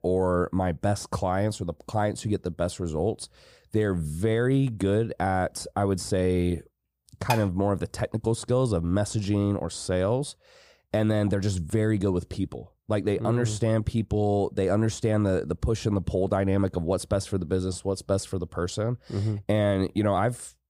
or my best clients or the clients who get the best results they're very good at i would say kind of more of the technical skills of messaging or sales and then they're just very good with people. Like they mm-hmm. understand people, they understand the, the push and the pull dynamic of what's best for the business, what's best for the person. Mm-hmm. And you know, I've